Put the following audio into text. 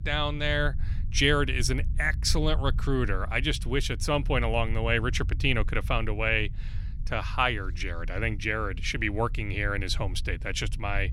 down there. Jared is an excellent recruiter. I just wish at some point along the way, Richard Patino could have found a way. To hire Jared. I think Jared should be working here in his home state. That's just my